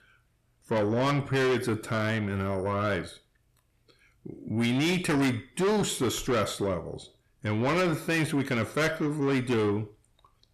for long periods of time in our lives. We need to reduce the stress levels, and one of the things we can effectively do